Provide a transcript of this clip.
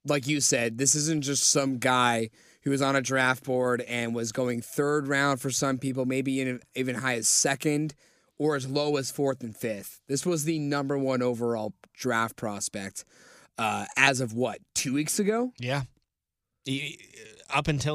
like you said, this isn't just some guy who was on a draft board and was going third round for some people. Maybe even even high as second. Or as low as fourth and fifth. This was the number one overall draft prospect, uh, as of what, two weeks ago? Yeah. He, up